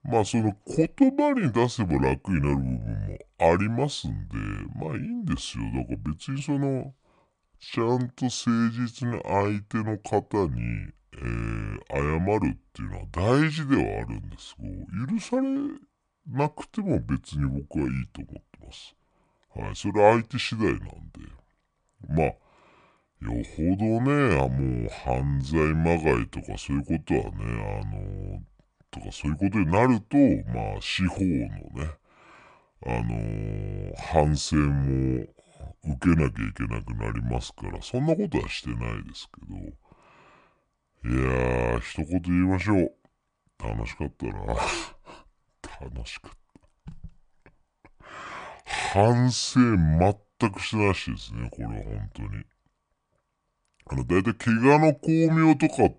まあ、その言葉に出せば楽になる部分もありますんで、まあいいんですよ。だから別にその、ちゃんと誠実に相手の方に、えー、謝るっていうのは大事ではあるんですが、許されなくても別に僕はいいと思ってます。はい、それ相手次第なんで、まあ、よほどね、もう犯罪まがいとかそういうことはね、あのとかそういうことになると、まあ、司法のねあの、反省も受けなきゃいけなくなりますから、そんなことはしてないですけど、いやー、一言言いましょう。楽しかったな。楽しかった。反省全くしてないしですね、これは本当に。大体いい怪我の巧妙とか